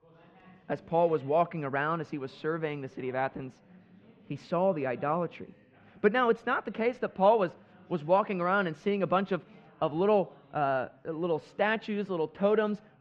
As Paul was walking around, as he was surveying the city of Athens, he saw the idolatry. But now it's not the case that Paul was, was walking around and seeing a bunch of, of little, uh, little statues, little totems